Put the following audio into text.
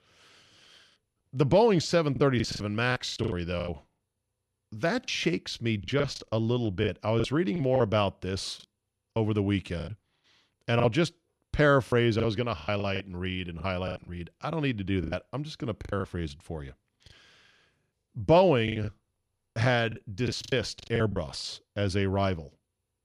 The Boeing 737 MAX story, though, that shakes me just a little bit. I was reading more about this over the weekend, and I'll just paraphrase I was going to highlight and read and highlight and read I don't need to do that I'm just going to paraphrase it for you Boeing had dismissed Airbus as a rival